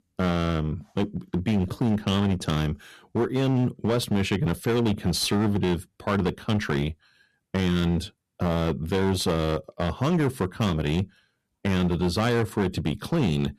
um, like being clean comedy time, we're in West Michigan, a fairly conservative part of the country, and uh, there's a, a hunger for comedy, and a desire for it to be clean.